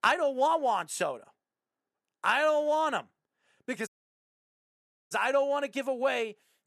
I don't want Juan Soto. I don't want them because I don't want to give away